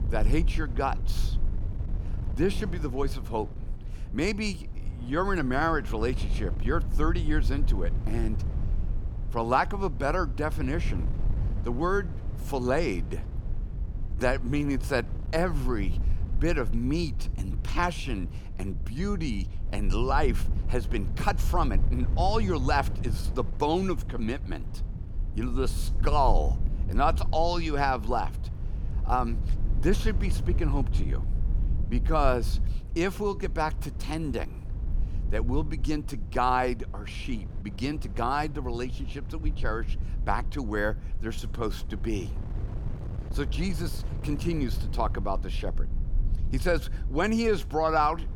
that hates your guts. this should be the voice of hope. maybe you're in a marriage relationship, you're 30 years into it, and for lack of a better definition, the word filleted, that means that every bit of meat and passion and beauty and life has been cut from it, and all you're left is the bone of commitment, you know, the skull, and that's all you have left. Um, this should be speaking hope to you because if we'll get back to tending that we'll begin to guide our sheep begin to guide the relationships that we cherish back to where they're supposed to be so jesus continues to talk about the shepherd he says when he has brought out